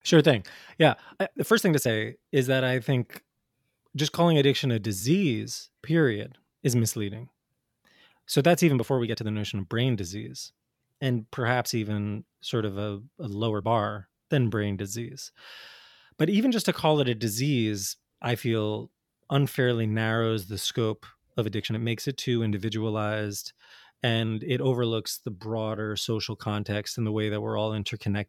Sure thing. Yeah. I, the first thing to say is that I think just calling addiction a disease, period, is misleading. So that's even before we get to the notion of brain disease and perhaps even sort of a, a lower bar than brain disease. But even just to call it a disease, I feel unfairly narrows the scope of addiction. It makes it too individualized and it overlooks the broader social context and the way that we're all